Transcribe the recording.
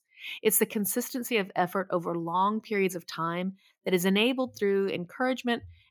It's the consistency of effort over long periods of time that is enabled through encouragement